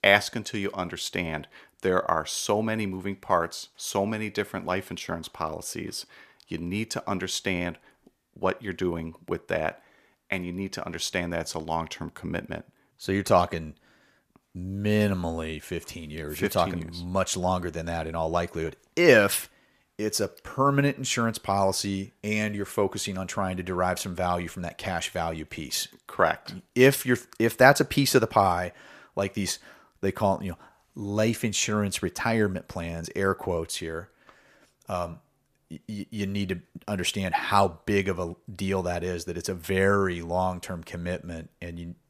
ask until you understand there are so many moving parts so many different life insurance policies you need to understand what you're doing with that and you need to understand that it's a long-term commitment so you're talking minimally 15 years 15 you're talking years. much longer than that in all likelihood if it's a permanent insurance policy and you're focusing on trying to derive some value from that cash value piece correct if you're if that's a piece of the pie like these they call it you know life insurance retirement plans air quotes here um you need to understand how big of a deal that is that it's a very long-term commitment and you